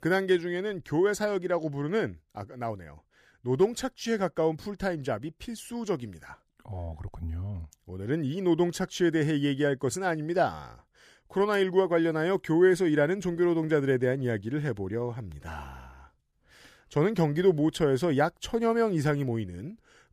그 단계 중에는 교회 사역이라고 부르는, 아까 나오네요. 노동 착취에 가까운 풀타임 잡이 필수적입니다. 어, 그렇군요. 오늘은 이 노동 착취에 대해 얘기할 것은 아닙니다. 코로나19와 관련하여 교회에서 일하는 종교 노동자들에 대한 이야기를 해보려 합니다. 저는 경기도 모처에서 약 천여 명 이상이 모이는